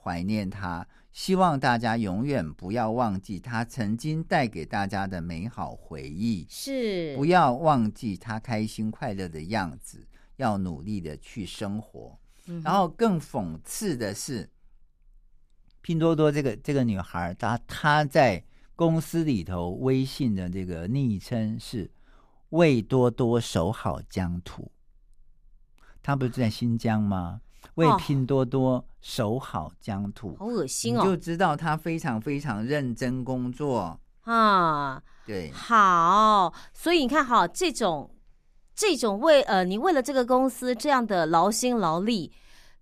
怀念她。希望大家永远不要忘记她曾经带给大家的美好回忆，是不要忘记她开心快乐的样子，要努力的去生活、嗯。然后更讽刺的是，拼多多这个这个女孩，她她在公司里头微信的这个昵称是“为多多守好疆土”，她不是在新疆吗？为拼多多守好疆土，哦、好恶心哦！就知道他非常非常认真工作啊，对，好，所以你看，哈，这种这种为呃，你为了这个公司这样的劳心劳力